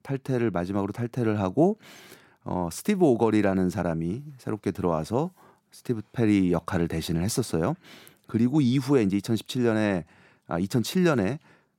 탈퇴를 마지막으로 탈퇴를 하고 어, 스티브 오거리라는 사람이 새롭게 들어와서 스티브 페리 역할을 대신을 했었어요. 그리고 이후에 이제 2017년에 아, 2007년에